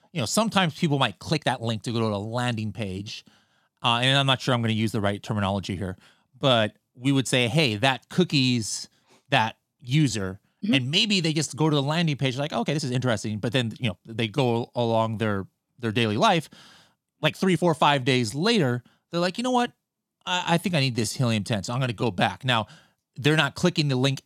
you know sometimes people might click that link to go to a landing page uh, and I'm not sure I'm going to use the right terminology here, but we would say, hey, that cookies that user, mm-hmm. and maybe they just go to the landing page like, oh, okay, this is interesting. But then, you know, they go along their their daily life. Like three, four, five days later, they're like, you know what? I, I think I need this Helium 10, so I'm going to go back. Now, they're not clicking the link